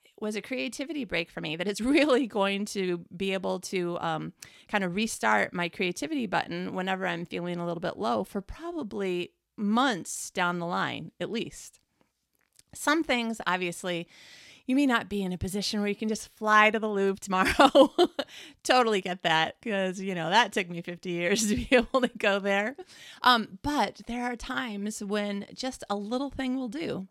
was a creativity break for me that is really going to be able to um, kind of restart my creativity button whenever I'm feeling a little bit low for probably months down the line, at least. Some things, obviously. You may not be in a position where you can just fly to the Louvre tomorrow. totally get that, because, you know, that took me 50 years to be able to go there. Um, but there are times when just a little thing will do.